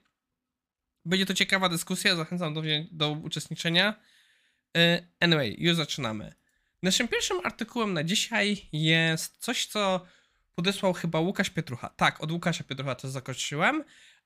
Będzie to ciekawa dyskusja, zachęcam do, do uczestniczenia. Anyway, już zaczynamy. Naszym pierwszym artykułem na dzisiaj jest coś, co. Podesłał chyba Łukasz Pietrucha. Tak, od Łukasza Pietrucha to zakończyłem.